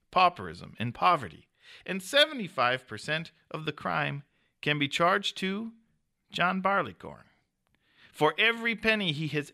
pauperism, and poverty. And seventy five percent of the crime can be charged to John Barleycorn. For every penny he has